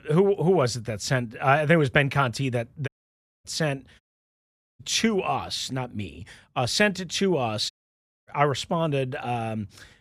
who, who was it that sent? Uh, I think it was Ben Conti that that that sent it to us, not me, uh, sent it to us. I responded,